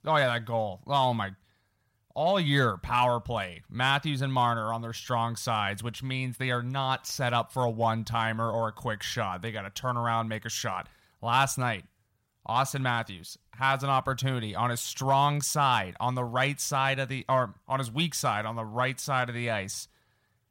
Oh yeah, that goal. Oh my. All year power play. Matthews and Marner on their strong sides, which means they are not set up for a one-timer or a quick shot. They got to turn around, and make a shot. Last night, Austin Matthews has an opportunity on his strong side on the right side of the or on his weak side on the right side of the ice